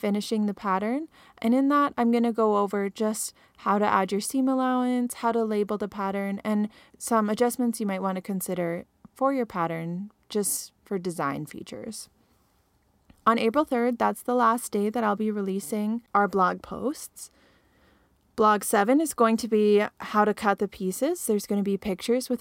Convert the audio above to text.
the pattern. And in that, I'm going to go over just how to add your seam allowance, how to label the pattern, and some adjustments you might want to consider for your pattern just for design features. On April 3rd, that's the last day that I'll be releasing our blog posts. Blog 7 is going to be how to cut the pieces. There's going to be pictures